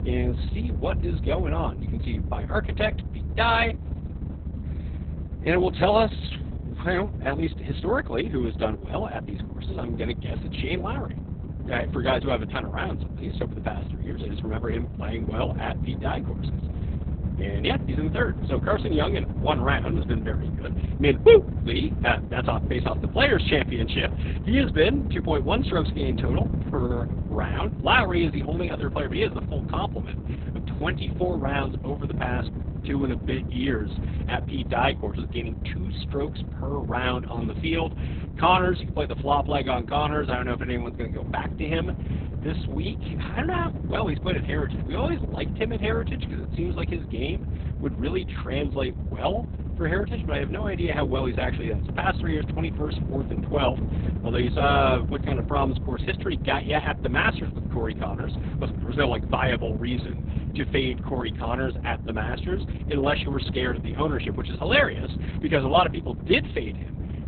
and see what is going on. You can see by architect, Pete Dye. And it will tell us, well, at least historically, who has done well at these courses. I'm going to guess it's Shane Lowry. For guys who have a ton of rounds, at least over the past three years, I just remember him playing well at Pete Dye courses. And yeah, he's in third. So Carson Young in one round has been very good. Min Woo Lee, uh, that's off based off the Players Championship. He has been 2.1 strokes gain total per round. Lowry is the only other player, but he has the full complement of 24 rounds over the past two and a bit years at Pete Dye courses, gaining two strokes per round on the field. Connors, you can play the flop leg on Connors. I don't know if anyone's going to go back to him. This week, I don't know how well he's played at Heritage. We always liked him at Heritage because it seems like his game would really translate well. For Heritage, but I have no idea how well he's actually done. So, past three years, 21st, 4th, and 12th, although you saw what kind of problems course history got you at the Masters with Corey Connors. Listen, there was no like viable reason to fade Corey Connors at the Masters unless you were scared of the ownership, which is hilarious because a lot of people did fade him